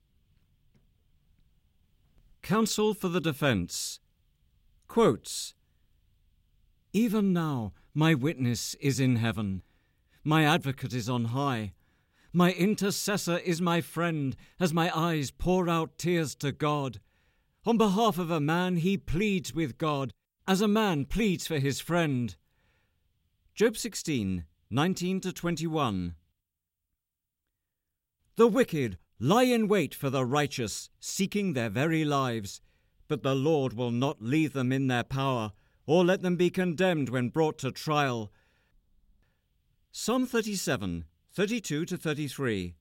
counsel for the defense quotes even now my witness is in heaven my advocate is on high my intercessor is my friend as my eyes pour out tears to god on behalf of a man he pleads with god as a man pleads for his friend job sixteen nineteen to twenty one the wicked lie in wait for the righteous seeking their very lives but the lord will not leave them in their power or let them be condemned when brought to trial psalm thirty seven thirty two thirty